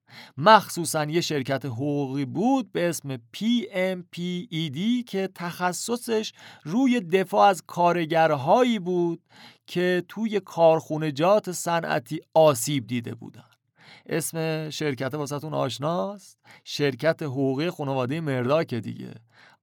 مخصوصا یه شرکت حقوقی بود به اسم پی که تخصصش روی دفاع از کارگرهایی بود که توی کارخونجات صنعتی آسیب دیده بودن اسم شرکت واسطون آشناست شرکت حقوقی خانواده مرداک دیگه